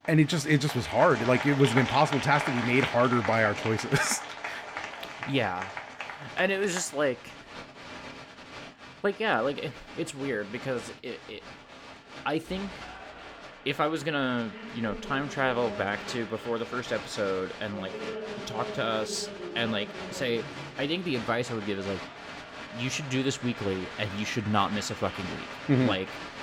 and it just it just was hard. Like it was an impossible task that we made harder by our choices. yeah. And it was just like like yeah like it's weird because it, it, i think if i was gonna you know time travel back to before the first episode and like talk to us and like say i think the advice i would give is like you should do this weekly and you should not miss a fucking week mm-hmm. like